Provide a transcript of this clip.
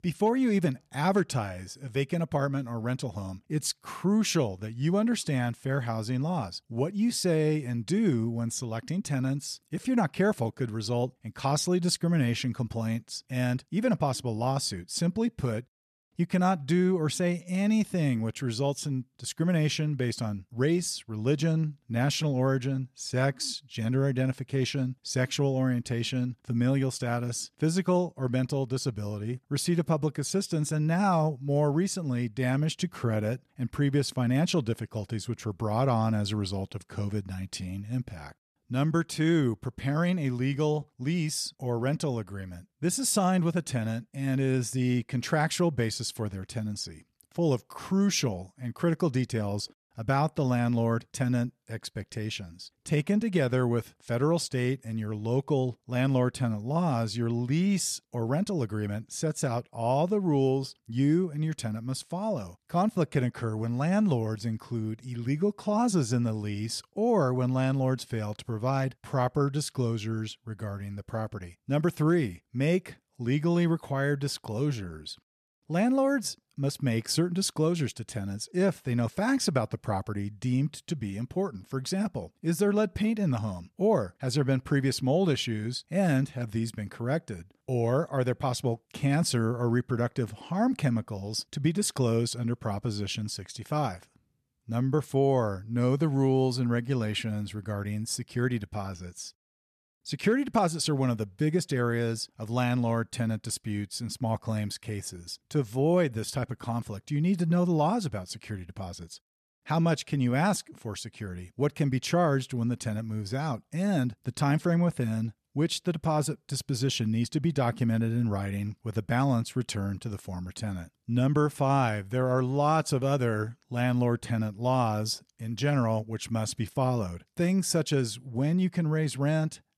Before you even advertise a vacant apartment or rental home, it's crucial that you understand fair housing laws. What you say and do when selecting tenants, if you're not careful, could result in costly discrimination complaints and even a possible lawsuit. Simply put, you cannot do or say anything which results in discrimination based on race, religion, national origin, sex, gender identification, sexual orientation, familial status, physical or mental disability, receipt of public assistance, and now more recently, damage to credit and previous financial difficulties which were brought on as a result of COVID-19 impact. Number two, preparing a legal lease or rental agreement. This is signed with a tenant and is the contractual basis for their tenancy, full of crucial and critical details. About the landlord tenant expectations. Taken together with federal, state, and your local landlord tenant laws, your lease or rental agreement sets out all the rules you and your tenant must follow. Conflict can occur when landlords include illegal clauses in the lease or when landlords fail to provide proper disclosures regarding the property. Number three, make legally required disclosures. Landlords must make certain disclosures to tenants if they know facts about the property deemed to be important. For example, is there lead paint in the home? Or has there been previous mold issues and have these been corrected? Or are there possible cancer or reproductive harm chemicals to be disclosed under Proposition 65? Number four, know the rules and regulations regarding security deposits. Security deposits are one of the biggest areas of landlord tenant disputes and small claims cases. To avoid this type of conflict, you need to know the laws about security deposits. How much can you ask for security? What can be charged when the tenant moves out? And the timeframe within which the deposit disposition needs to be documented in writing with a balance returned to the former tenant. Number five, there are lots of other landlord tenant laws in general which must be followed. Things such as when you can raise rent.